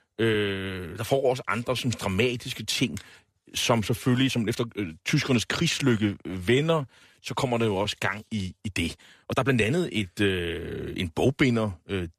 øh, der foregår også andre sådan dramatiske ting, som selvfølgelig, som efter øh, tyskernes krigslykke vender, så kommer det jo også gang i, i det. Og der er blandt andet et, øh, en bogbinder,